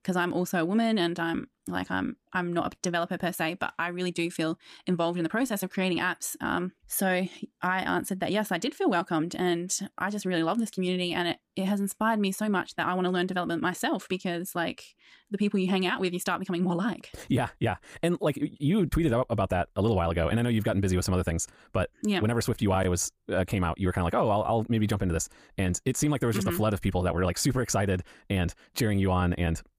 because I'm also a woman and I'm like I'm I'm not a developer per se, but I really do feel involved in the process of creating apps. Um, so. I answered that yes, I did feel welcomed. And I just really love this community. And it, it has inspired me so much that I want to learn development myself because, like, the people you hang out with, you start becoming more like. Yeah. Yeah. And, like, you tweeted about that a little while ago. And I know you've gotten busy with some other things, but yeah. whenever Swift UI was. Uh, came out, you were kind of like, "Oh, I'll, I'll maybe jump into this," and it seemed like there was just mm-hmm. a flood of people that were like super excited and cheering you on, and